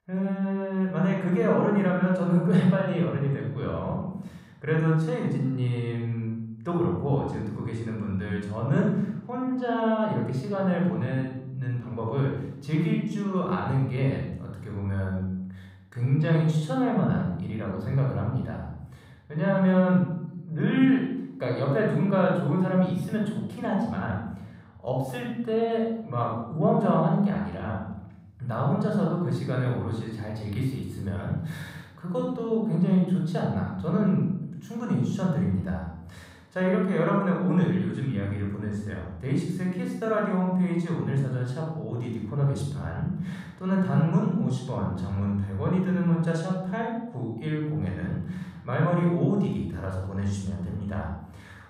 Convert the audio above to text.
만약에 그게 어른이라면, 저는 꽤 빨리 어른이 됐고요. 그래도, 최유진님 그렇고 지금 듣고 계시는 분들 저는 혼자 이렇게 시간을 보내는 방법을 즐길 줄 아는 게 어떻게 보면 굉장히 추천할 만한 일이라고 생각을 합니다 왜냐하면 늘 그러니까 옆에 누군가 좋은 사람이 있으면 좋긴 하지만 없을 때막 우왕좌왕 하는 게 아니라 나 혼자서도 그 시간을 오롯이 잘 즐길 수 있으면 그것도 굉장히 좋지 않나 저는 충분히 추천드립니다. 자 이렇게 여러분의 오늘 요즘 이야기를 보내주세요. 데이식스의 키스터라디오 홈페이지 오늘사전 샵 55DD 코너 게시판 또는 단문 50원, 장문 100원이 드는 문자 샵 8910에는 말머리 55DD 달아서 보내주시면 됩니다.